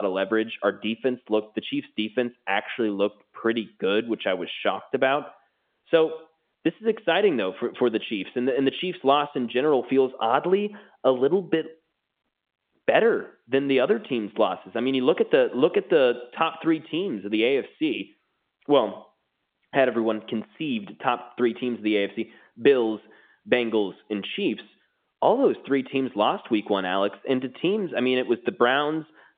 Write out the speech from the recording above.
of leverage. Our defense looked. The Chiefs' defense actually looked pretty good, which I was shocked about. So this is exciting though for, for the Chiefs, and the, and the Chiefs' loss in general feels oddly a little bit. Better than the other teams' losses. I mean, you look at, the, look at the top three teams of the AFC. Well, had everyone conceived top three teams of the AFC Bills, Bengals, and Chiefs, all those three teams lost week one, Alex, into teams. I mean, it was the Browns,